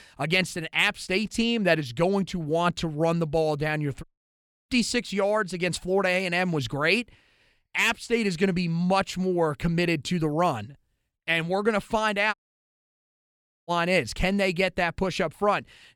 against an App State team that is going to want to run the ball down your throat. 56 yards against Florida A&M was great. App State is going to be much more committed to the run. And we're going to find out line is. Can they get that push up front?